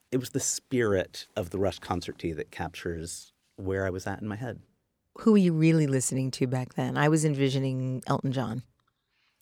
it was the spirit of the Rush concert tee that captures where I was at in my head. Who were you really listening to back then? I was envisioning Elton John.